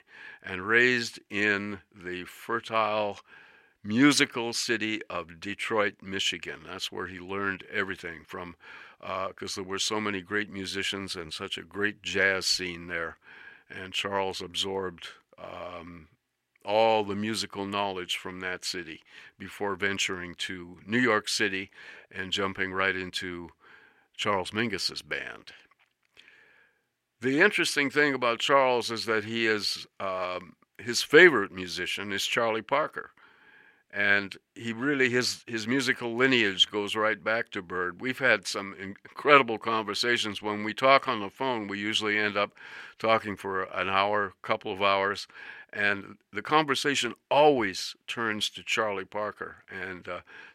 and raised in the fertile musical city of Detroit, Michigan. That's where he learned everything from because uh, there were so many great musicians and such a great jazz scene there and Charles absorbed um, all the musical knowledge from that city before venturing to New York City and jumping right into Charles Mingus's band. The interesting thing about Charles is that he is uh, his favorite musician is Charlie Parker. And he really his his musical lineage goes right back to Bird. We've had some incredible conversations. When we talk on the phone, we usually end up talking for an hour, couple of hours, and the conversation always turns to Charlie Parker and uh,